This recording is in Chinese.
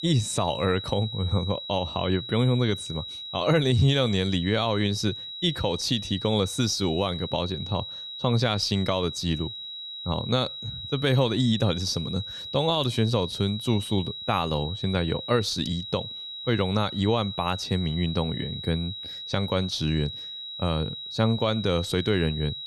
一扫而空。我想说哦，好，也不用用这个词嘛。好，二零一六年里约奥运是一口气提供了四十五万个保险套，创下新高的记录。好，那这背后的意义到底是什么呢？冬奥的选手村住宿的大楼现在有二十一栋。会容纳一万八千名运动员跟相关职员，呃，相关的随队人员